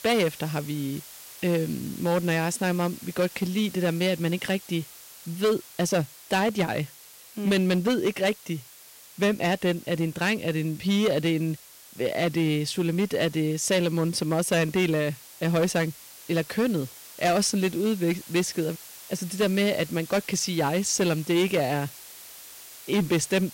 bagefter har vi, øhm, Morten og jeg har snakket om, at vi godt kan lide det der med, at man ikke rigtig ved, altså, der er et jeg, mm. men man ved ikke rigtig, hvem er den. Er det en dreng, er det en pige, er det en er det Sulamit, er det Salomon, som også er en del af, af højsang? Eller kønnet er også sådan lidt udvisket. Altså det der med, at man godt kan sige jeg, selvom det ikke er en bestemt